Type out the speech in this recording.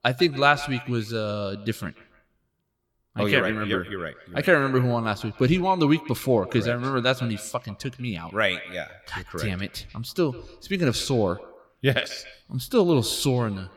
I think last week was uh, different. Oh, I can't you're right. remember. You're, you're, right. you're right. I can't remember who won last week, but he won the week before because I remember that's when he fucking took me out. Right. Yeah. God damn it. I'm still, speaking of sore. Yes. I'm still a little sore in the